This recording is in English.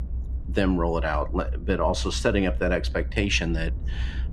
them roll it out. But also setting up that expectation that